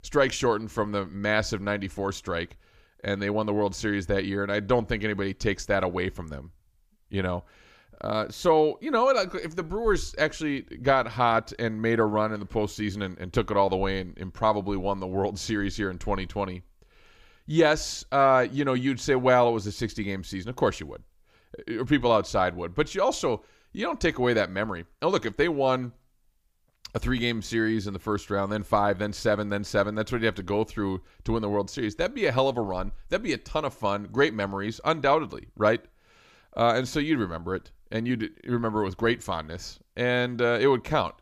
strike shortened from the massive 94 strike and they won the World Series that year and I don't think anybody takes that away from them. You know. Uh, so, you know, if the Brewers actually got hot and made a run in the postseason and, and took it all the way and, and probably won the World Series here in 2020, yes, uh, you know, you'd say, well, it was a 60 game season. Of course you would. Or people outside would. But you also, you don't take away that memory. Now, look, if they won a three game series in the first round, then five, then seven, then seven, that's what you have to go through to win the World Series. That'd be a hell of a run. That'd be a ton of fun, great memories, undoubtedly, right? Uh, and so you'd remember it. And you remember it with great fondness, and uh, it would count.